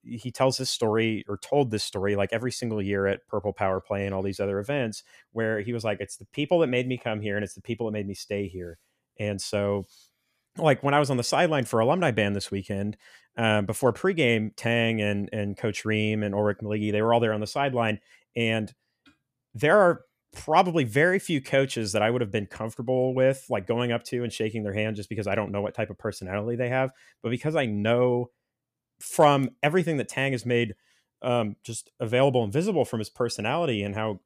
he tells this story or told this story like every single year at purple power play and all these other events where he was like it's the people that made me come here and it's the people that made me stay here and so like when i was on the sideline for alumni band this weekend um before pregame tang and and coach reem and orrick maligi they were all there on the sideline and there are probably very few coaches that I would have been comfortable with like going up to and shaking their hand just because I don't know what type of personality they have, but because I know from everything that Tang has made um, just available and visible from his personality and how,